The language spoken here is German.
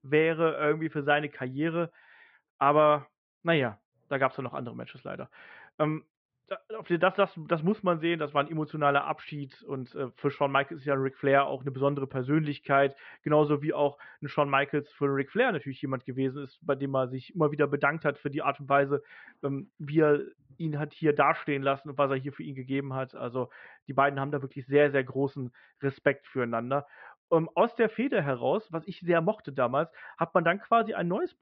wäre, irgendwie für seine Karriere. Aber, naja, da gab es ja noch andere Matches leider. Ähm, das, das, das, das muss man sehen. Das war ein emotionaler Abschied und äh, für Shawn Michaels ist ja Ric Flair auch eine besondere Persönlichkeit. Genauso wie auch ein Shawn Michaels für Ric Flair natürlich jemand gewesen ist, bei dem er sich immer wieder bedankt hat für die Art und Weise, ähm, wie er ihn hat hier dastehen lassen und was er hier für ihn gegeben hat. Also die beiden haben da wirklich sehr, sehr großen Respekt füreinander. Ähm, aus der Feder heraus, was ich sehr mochte damals, hat man dann quasi ein neues